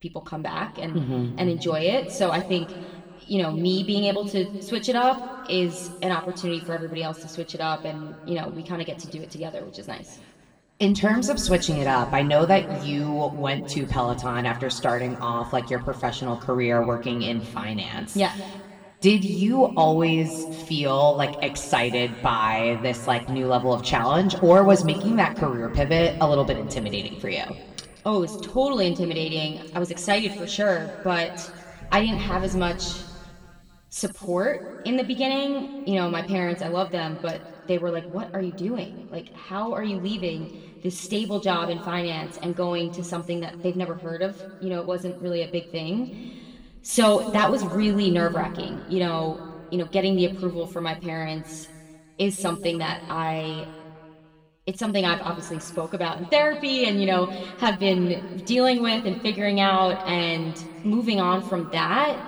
people come back and mm-hmm. and enjoy it. So I think, you know, me being able to switch it up is an opportunity for everybody else to switch it up and, you know, we kind of get to do it together, which is nice. In terms of switching it up, I know that you went to Peloton after starting off like your professional career working in finance. Yeah. Did you always feel like excited by this like new level of challenge or was making that career pivot a little bit intimidating for you? Oh, it was totally intimidating. I was excited for sure, but I didn't have as much support in the beginning. You know, my parents, I love them, but they were like what are you doing like how are you leaving this stable job in finance and going to something that they've never heard of you know it wasn't really a big thing so that was really nerve-wracking you know you know getting the approval from my parents is something that i it's something i've obviously spoke about in therapy and you know have been dealing with and figuring out and moving on from that